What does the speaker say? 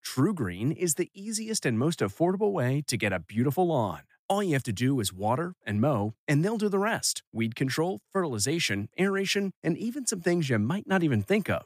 True Green is the easiest and most affordable way to get a beautiful lawn. All you have to do is water and mow, and they'll do the rest: weed control, fertilization, aeration, and even some things you might not even think